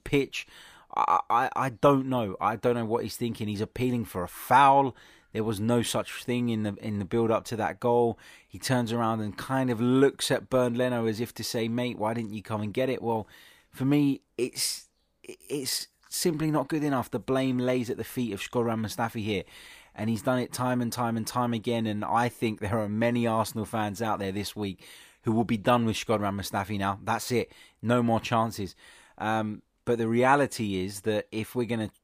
pitch. I, I, I, don't know. I don't know what he's thinking. He's appealing for a foul. There was no such thing in the in the build up to that goal. He turns around and kind of looks at Burn Leno as if to say, "Mate, why didn't you come and get it?" Well, for me, it's it's simply not good enough. The blame lays at the feet of Schalram Mustafi here, and he's done it time and time and time again. And I think there are many Arsenal fans out there this week. Who will be done with Shkodran Mustafi now? That's it, no more chances. Um, but the reality is that if we're going to